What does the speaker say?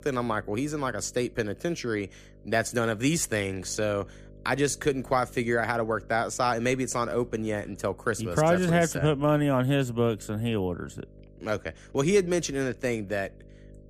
i'm like well he's in like a state penitentiary that's none of these things so I just couldn't quite figure out how to work that side. And maybe it's not open yet until Christmas. He probably just have so. to put money on his books and he orders it. Okay. Well, he had mentioned in the thing that